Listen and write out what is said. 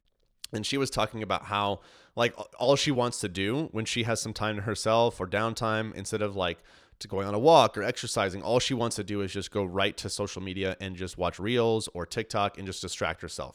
and she was talking about how like all she wants to do when she has some time to herself or downtime instead of like to going on a walk or exercising all she wants to do is just go right to social media and just watch reels or tiktok and just distract